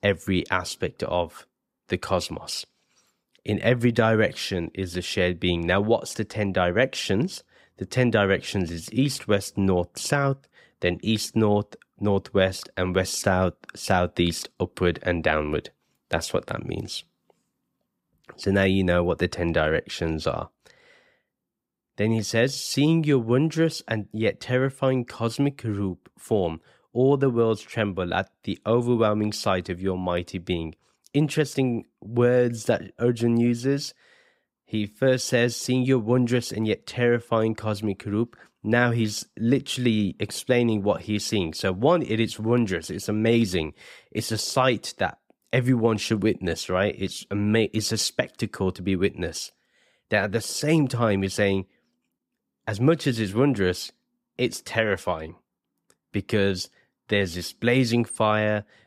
every aspect of the cosmos. In every direction is a shared being. Now, what's the 10 directions? The 10 directions is east, west, north, south, then east, north, northwest, and west, south, southeast, upward, and downward. That's what that means. So now you know what the 10 directions are. Then he says, Seeing your wondrous and yet terrifying cosmic group form. All the worlds tremble at the overwhelming sight of your mighty being. Interesting words that Urjan uses. He first says, "Seeing your wondrous and yet terrifying cosmic group." Now he's literally explaining what he's seeing. So, one, it is wondrous; it's amazing. It's a sight that everyone should witness. Right? It's, amaz- it's a spectacle to be witnessed. Then, at the same time, he's saying, "As much as it's wondrous, it's terrifying," because there's this blazing fire,